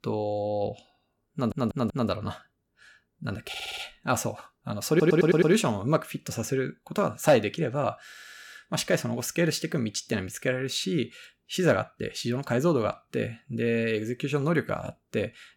と、なんだろうな。なんだっけ。あ,あ、そう。あの、ソリューションをうまくフィットさせることがさえできれば、まあ、しっかりその後スケールしていく道っていうのは見つけられるし、資座があって、市場の解像度があって、で、エグゼキューション能力があって